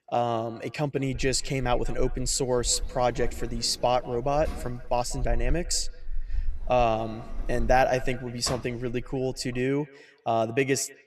a company just came out with an open source project for the spot robot from boston dynamics um and that i think would be something really cool to do uh the biggest